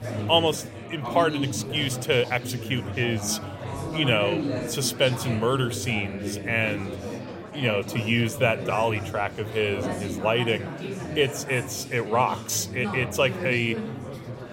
almost in part an excuse to execute his you know suspense and murder scenes and you know to use that dolly track of his and his lighting it's it's it rocks it, it's like a